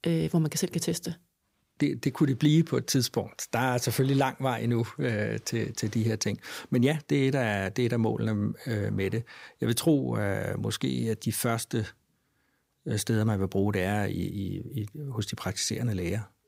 øh, hvor man selv kan teste. Det, det kunne det blive på et tidspunkt. Der er selvfølgelig lang vej nu øh, til, til de her ting. Men ja, det er der et af målene øh, med det. Jeg vil tro øh, måske, at de første steder, man vil bruge, det er i, i, i, hos de praktiserende læger.